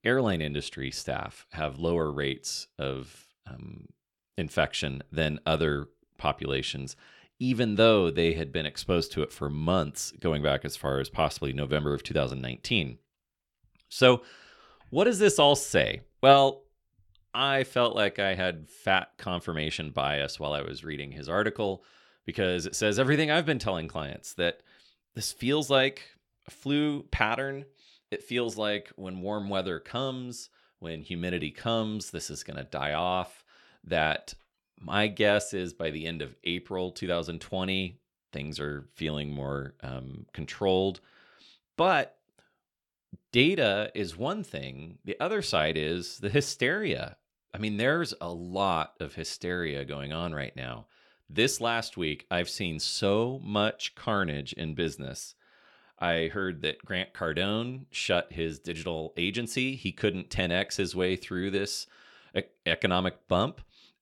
airline industry staff have lower rates of um, infection than other populations, even though they had been exposed to it for months, going back as far as possibly November of 2019. So, what does this all say? Well, I felt like I had fat confirmation bias while I was reading his article because it says everything I've been telling clients that this feels like a flu pattern. It feels like when warm weather comes, when humidity comes, this is going to die off. That my guess is by the end of April 2020, things are feeling more um, controlled. But Data is one thing. The other side is the hysteria. I mean, there's a lot of hysteria going on right now. This last week, I've seen so much carnage in business. I heard that Grant Cardone shut his digital agency. He couldn't 10X his way through this economic bump